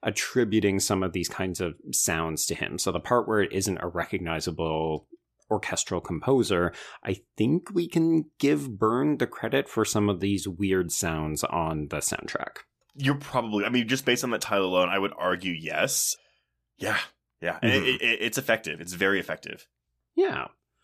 attributing some of these kinds of sounds to him. So the part where it isn't a recognizable orchestral composer i think we can give byrne the credit for some of these weird sounds on the soundtrack you're probably i mean just based on the title alone i would argue yes yeah yeah mm-hmm. it, it, it's effective it's very effective yeah